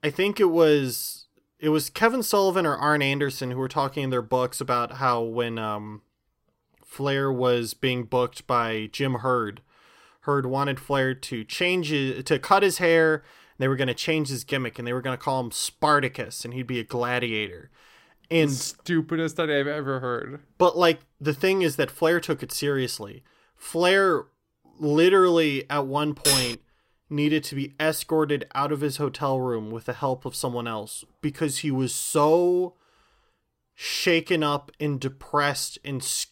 I think it was it was Kevin Sullivan or Arn Anderson who were talking in their books about how when um Flair was being booked by Jim Hurd. hurd wanted Flair to change, his, to cut his hair. And they were going to change his gimmick, and they were going to call him Spartacus, and he'd be a gladiator. And stupidest that I've ever heard. But like the thing is that Flair took it seriously. Flair literally at one point needed to be escorted out of his hotel room with the help of someone else because he was so. Shaken up and depressed and